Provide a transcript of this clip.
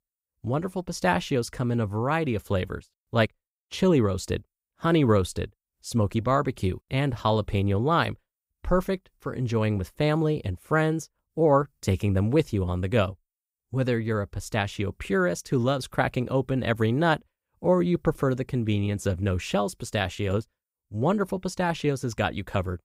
Wonderful pistachios come in a variety of flavors. Like chili roasted, honey roasted, smoky barbecue, and jalapeno lime, perfect for enjoying with family and friends or taking them with you on the go. Whether you're a pistachio purist who loves cracking open every nut or you prefer the convenience of no shells pistachios, Wonderful Pistachios has got you covered.